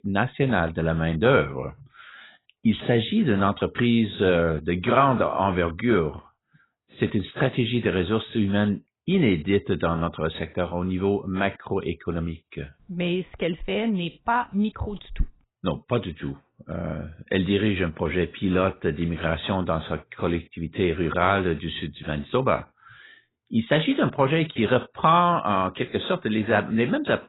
national de la main-d'œuvre il s'agit d'une entreprise de grande envergure c'est une stratégie de ressources humaines inédite dans notre secteur au niveau macroéconomique. Mais ce qu'elle fait n'est pas micro du tout. Non, pas du tout. Euh, elle dirige un projet pilote d'immigration dans sa collectivité rurale du sud du Manitoba. Il s'agit d'un projet qui reprend en quelque sorte les, les mêmes